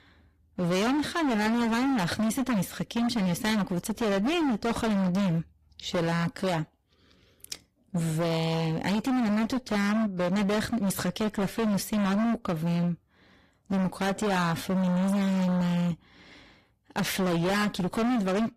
ויום אחד עלה לי הרעיון להכניס את המשחקים שאני עושה עם הקבוצת ילדים לתוך הלימודים של הקריאה. והייתי מלמד אותם באמת דרך משחקי קלפים, נושאים מאוד מורכבים, דמוקרטיה, פמיניזם, אפליה, כאילו כל מיני דברים